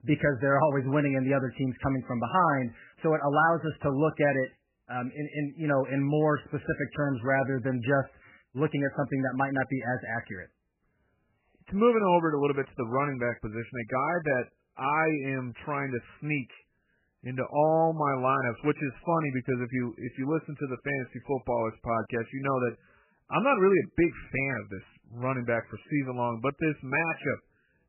because they're always winning and the other teams coming from behind. So it allows us to look at it um, in, in you know in more specific terms rather than just looking at something that might not be as accurate. To moving over a little bit to the running back position, a guy that I am trying to sneak into all my lineups, which is funny because if you if you listen to the Fantasy Footballers podcast, you know that I'm not really a big fan of this running back for season long, but this matchup